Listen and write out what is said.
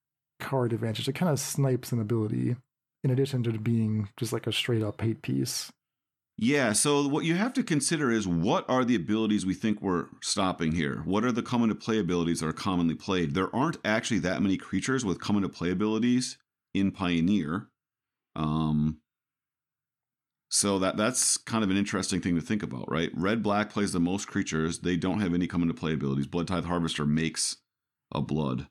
card advantage. It kind of snipes an ability in addition to it being just like a straight up hate piece yeah so what you have to consider is what are the abilities we think we're stopping here what are the come to play abilities that are commonly played there aren't actually that many creatures with come to play abilities in pioneer um, so that that's kind of an interesting thing to think about right red black plays the most creatures they don't have any come to play abilities Blood Tithe harvester makes a blood